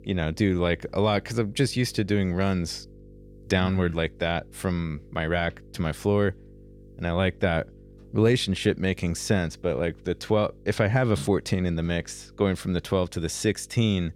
you know, do like a lot because I'm just used to doing runs downward mm-hmm. like that from my rack to my floor, and I like that relationship making sense. But like the twelve, if I have a fourteen in the mix, going from the twelve to the sixteen